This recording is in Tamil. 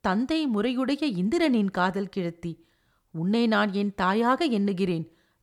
தந்தை முறையுடைய இந்திரனின் காதல் கிழத்தி உன்னை நான் என் தாயாக